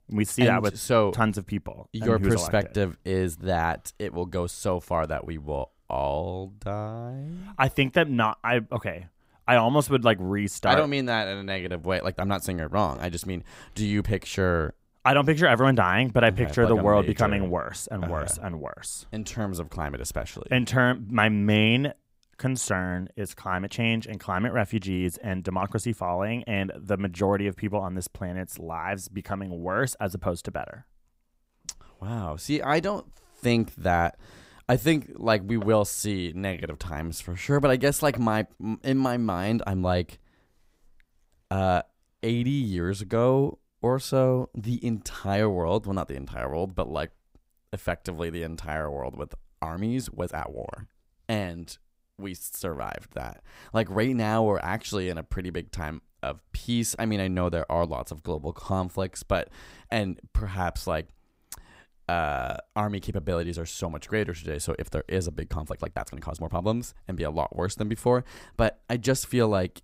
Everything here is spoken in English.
and we see and that with so tons of people your perspective elected. is that it will go so far that we will all die? I think that not. I okay. I almost would like restart. I don't mean that in a negative way. Like I'm not saying you're wrong. I just mean do you picture I don't picture everyone dying, but I okay, picture like the world nature. becoming worse and uh-huh. worse and worse. In terms of climate especially. In term my main concern is climate change and climate refugees and democracy falling and the majority of people on this planet's lives becoming worse as opposed to better. Wow. See, I don't think that I think like we will see negative times for sure but I guess like my in my mind I'm like uh 80 years ago or so the entire world well not the entire world but like effectively the entire world with armies was at war and we survived that. Like right now we're actually in a pretty big time of peace. I mean I know there are lots of global conflicts but and perhaps like uh, army capabilities are so much greater today. So if there is a big conflict, like that's going to cause more problems and be a lot worse than before. But I just feel like